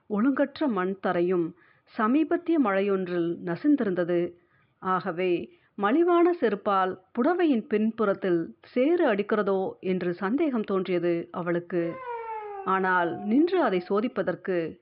ஒழுங்கற்ற மண் தரையும் சமீபத்திய மழையொன்றில் நசிந்திருந்தது ஆகவே மலிவான செருப்பால் புடவையின் பின்புறத்தில் சேறு அடிக்கிறதோ என்று சந்தேகம் தோன்றியது அவளுக்கு ஆனால் நின்று அதை சோதிப்பதற்கு